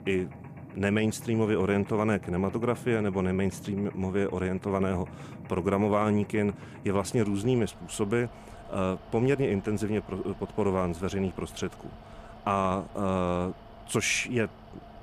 i nemainstreamově orientované kinematografie nebo nemainstreamově orientovaného programování kin je vlastně různými způsoby poměrně intenzivně podporován z veřejných prostředků. A což je